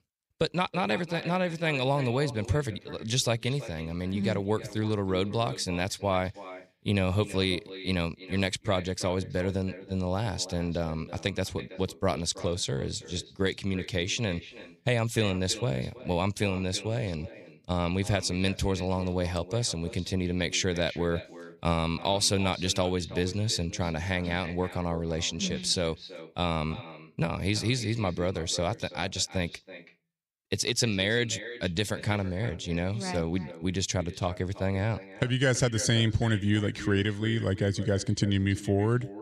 but not not everything not everything along the way has been perfect. Just like anything, I mean, you mm-hmm. got to work through little roadblocks, and that's why you know hopefully you know your next project's always better than than the last and um i think that's what what's brought us closer is just great communication and hey i'm feeling this way well i'm feeling this way and um, we've had some mentors along the way help us and we continue to make sure that we're um, also not just always business and trying to hang yeah. out and work on our relationships mm-hmm. so um no he's, he's he's my brother so i think i just think it's, it's a marriage a different kind of marriage you know right. so we we just try to talk everything out have you guys had the same point of view like creatively like as you guys continue to move forward